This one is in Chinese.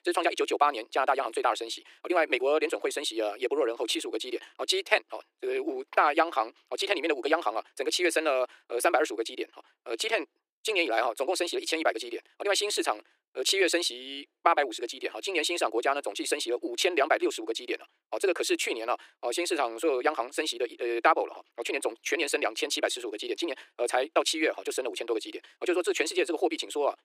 哦，这是创下一九九八年加拿大央行最大的升息。哦，另外，美国联准会升息啊，也不弱人后，七十五个基点。哦，基 ten 哦，这个五大央行哦，基 ten 里面的五个央行啊，整个七月升了呃三百二十五个基点。哈，呃，基 ten 今年以来哈、啊，总共升息了一千一百个基点。哦，另外，新市场呃七月升息八百五十个基点。哈，今年新上市场国家呢，总计升息了五千两百六十五个基点呢。哦，这个可是去年呢、啊。哦，新市场所有央行升息的一呃 double 了哈。哦，去年总全年升两千七百四十五个基点，今年呃才到七月、哦、就升了五千多个基点、哦。就是说这全世界的这个货币紧缩啊